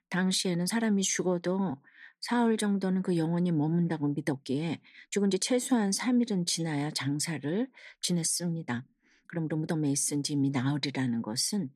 당시에는 사람이 죽어도 사흘 정도는 그 영혼이 머문다고 믿었기에 죽은 지 최소한 3일은 지나야 장사를 지냈습니다. 그러므로 무덤에 있은 짐이 나흘이라는 것은